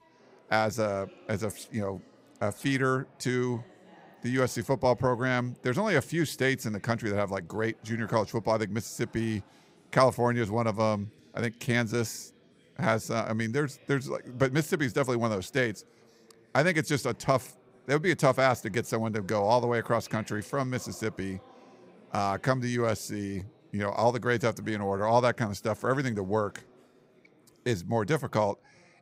as a as a you know a feeder to the usc football program there's only a few states in the country that have like great junior college football i think mississippi california is one of them i think kansas has uh, i mean there's there's like but mississippi is definitely one of those states i think it's just a tough it would be a tough ask to get someone to go all the way across the country from mississippi uh, come to USC. You know all the grades have to be in order, all that kind of stuff. For everything to work, is more difficult.